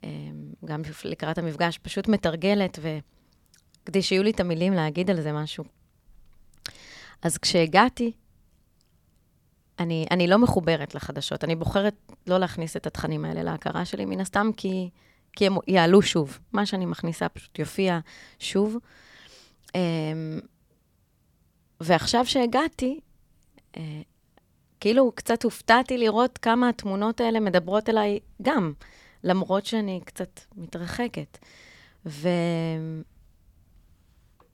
גם לקראת המפגש, פשוט מתרגלת ו... כדי שיהיו לי את המילים להגיד על זה משהו. אז כשהגעתי, אני, אני לא מחוברת לחדשות. אני בוחרת לא להכניס את התכנים האלה להכרה שלי, מן הסתם, כי, כי הם יעלו שוב. מה שאני מכניסה פשוט יופיע שוב. ועכשיו שהגעתי, כאילו קצת הופתעתי לראות כמה התמונות האלה מדברות אליי גם, למרות שאני קצת מתרחקת. ו...